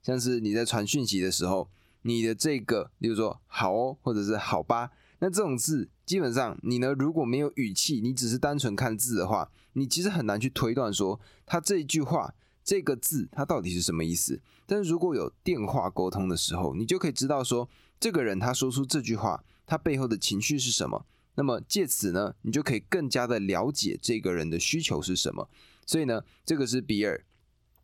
像是你在传讯息的时候，你的这个，例如说好哦，或者是好吧，那这种字基本上你呢如果没有语气，你只是单纯看字的话。你其实很难去推断说他这一句话这个字他到底是什么意思，但是如果有电话沟通的时候，你就可以知道说这个人他说出这句话他背后的情绪是什么，那么借此呢，你就可以更加的了解这个人的需求是什么。所以呢，这个是比尔